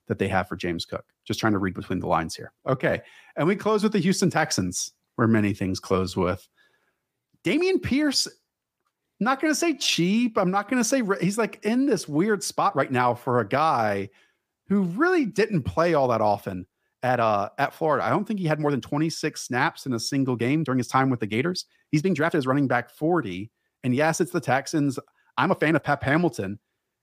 that they have for James Cook. Just trying to read between the lines here. Okay, and we close with the Houston Texans, where many things close with Damian Pierce. I'm not going to say cheap. I'm not going to say re- he's like in this weird spot right now for a guy who really didn't play all that often at uh at Florida. I don't think he had more than 26 snaps in a single game during his time with the Gators. He's being drafted as running back 40 and yes it's the Texans I'm a fan of Pep Hamilton